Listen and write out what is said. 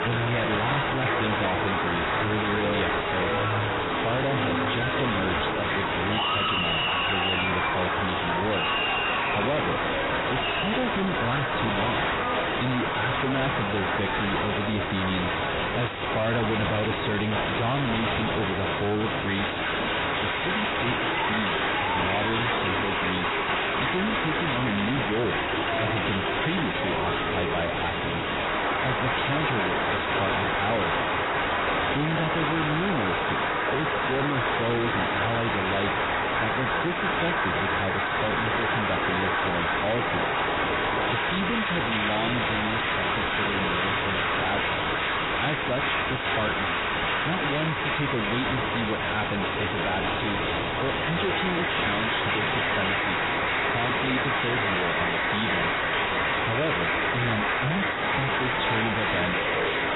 When we had last left things off in Greece earlier in the episode, Sparta had just emerged as the Greek hegemon after winning the Peloponnesian War. However, this title didn't last too long. In the aftermath of their victory over the Athenians, as Sparta went about asserting its domination over the whole of Greece, the city state of Thebes in modern central Greece began taking on a new role that had been previously occupied by Athens. As the counterweight to Spartan power, being that there were numerous cities, both former foes and allies alike, that were disaffected with how the Spartans were conducting their foreign policy. The Thebans had long been respected for their military prowess. As such, the Spartans, not ones to take a wait and see what happens type of attitude or entertain a challenge to their supremacy, promptly declared war on the Thebans. However, in an unexpected turn of events,